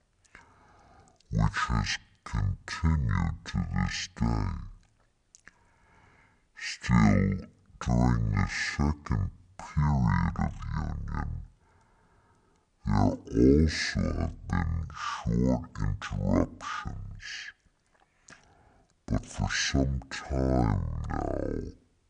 which has continued to this day. Still, during the second period of union, there also have been short interruptions, but for some time now